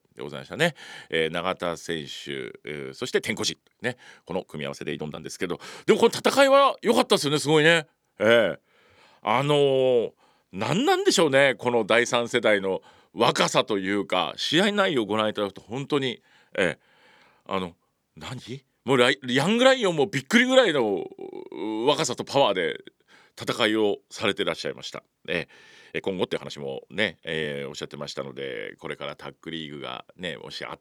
でございましたね、えー、永田選手、えー、そして天古寺、ね、この組み合わせで挑んだんですけどでもこの戦いは良かったですよねすごいね。えー、あのー、何なんでしょうねこの第3世代の若さというか試合内容をご覧いただくと本当に、えーあの何もうライヤングライオンもびっくりぐらいの若さとパワーで戦いをされてらっしゃいました。ええ今後っていう話も、ねえー、おっしゃってましたのでこれからタッグリーグが、ね、もしあ